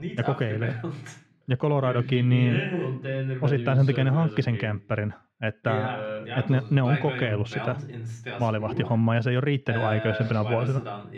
ja kokeilee. Ja Coloradokin, niin osittain sen tekee ne hankkisen Kämppärin, että, että ne, ne on kokeillut sitä maalivahtihommaa ja se ei ole riittänyt aikaisempina vuosina. Mm.